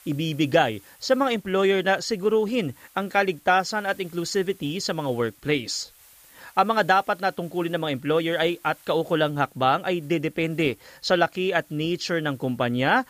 ibibigay sa mga employer na siguruhin ang kaligtasan at inclusivity sa mga workplace. Ang mga dapat na tungkulin ng mga employer ay at kaukulang hakbang ay didepende sa laki at nature ng kumpanya,